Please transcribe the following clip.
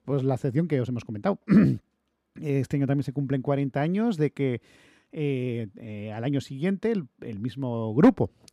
pues la sección que os hemos comentado. Este año también se cumplen 40 años de que... Eh, eh, al año siguiente el, el mismo grupo